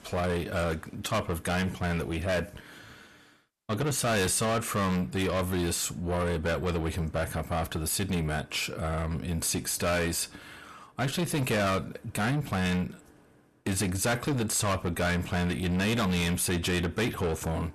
play, uh, type of game plan that we had. I've got to say, aside from the obvious worry about whether we can back up after the Sydney match um, in six days, I actually think our game plan is exactly the type of game plan that you need on the MCG to beat Hawthorn